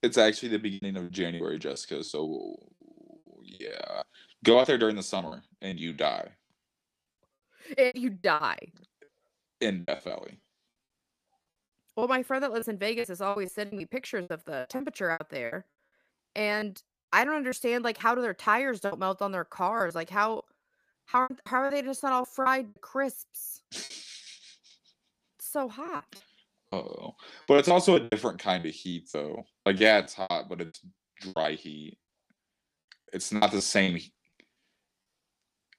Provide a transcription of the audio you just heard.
it's actually the beginning of january jessica so yeah go out there during the summer and you die and you die in Death Valley. Well, my friend that lives in Vegas is always sending me pictures of the temperature out there. And I don't understand like how do their tires don't melt on their cars? like how how are how are they just not all fried to crisps? it's so hot. Oh, but it's also a different kind of heat though. Like yeah, it's hot, but it's dry heat. It's not the same heat.